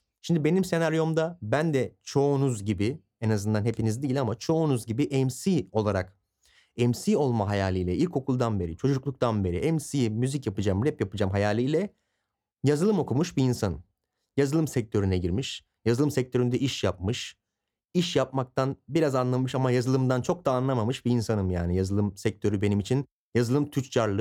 Şimdi benim senaryomda ben de çoğunuz gibi en azından hepiniz değil ama çoğunuz gibi MC olarak MC olma hayaliyle ilkokuldan beri çocukluktan beri MC müzik yapacağım rap yapacağım hayaliyle yazılım okumuş bir insanım yazılım sektörüne girmiş. Yazılım sektöründe iş yapmış. İş yapmaktan biraz anlamış ama yazılımdan çok da anlamamış bir insanım yani. Yazılım sektörü benim için yazılım